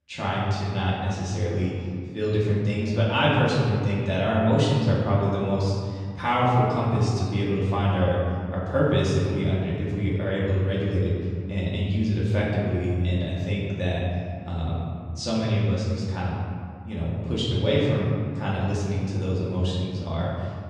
trying to not necessarily feel different things but i personally think that our emotions are probably the most powerful compass to be able to find our our purpose if we under if we are able to regulate it and and use it effectively and i think that um so many of us is kind of you know pushed away from Kind of listening to those emotions are